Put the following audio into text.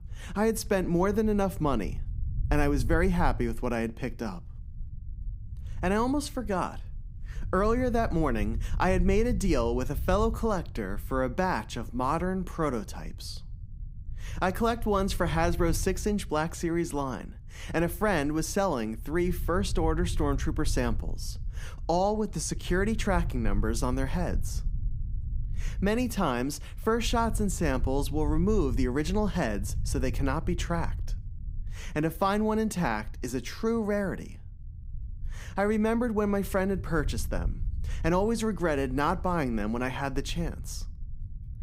I had spent more than enough money, and I was very happy with what I had picked up and i almost forgot earlier that morning i had made a deal with a fellow collector for a batch of modern prototypes i collect ones for hasbro's six inch black series line and a friend was selling three first order stormtrooper samples all with the security tracking numbers on their heads many times first shots and samples will remove the original heads so they cannot be tracked and a find one intact is a true rarity I remembered when my friend had purchased them and always regretted not buying them when I had the chance.